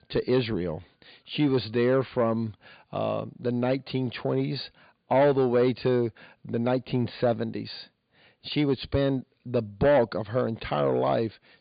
to Israel, she was there from uh, the 1920s all the way to the 1970s. She would spend the bulk of her entire life